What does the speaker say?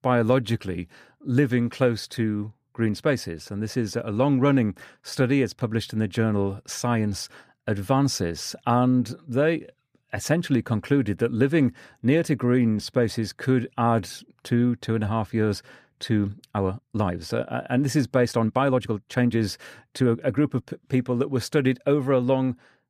biologically living close to green spaces. and this is a long-running study. it's published in the journal science advances. and they essentially concluded that living near to green spaces could add two, two and a half years to our. Lives, uh, and this is based on biological changes to a, a group of p- people that were studied over a long